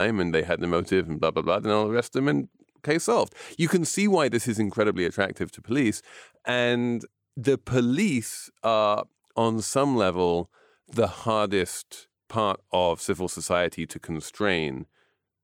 and they had the motive and blah, blah, blah, then I'll arrest them and case solved you can see why this is incredibly attractive to police and the police are on some level the hardest part of civil society to constrain